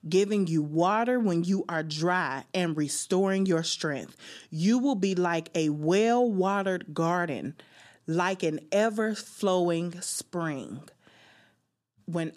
giving you water when you are dry and restoring your strength. You will be like a well watered garden, like an ever flowing spring. When